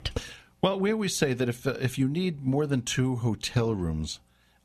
Well, we always say that if uh, if you need more than two hotel rooms,